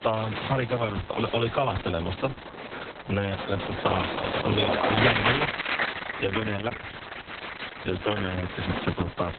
pari kaverusta oli, oli kalastelemassa ne, ne tota, oli, oli, järvellä ja veneellä. Ja toinen heitti sitten tota,